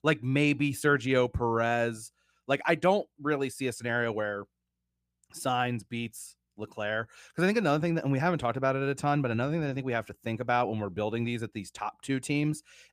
like maybe Sergio Perez like I don't really see a scenario where signs beats. Leclerc because I think another thing that and we haven't talked about it a ton but another thing that I think we have to think about when we're building these at these top two teams